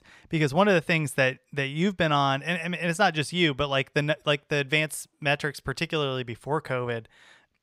Because one of the things that that you've been on, and, and it's not just you, but like the like the advanced metrics, particularly before COVID,